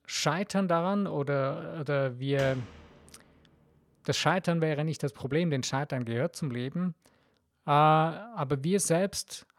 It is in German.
scheitern daran oder, oder wir, das Scheitern wäre nicht das Problem, denn Scheitern gehört zum Leben, aber wir selbst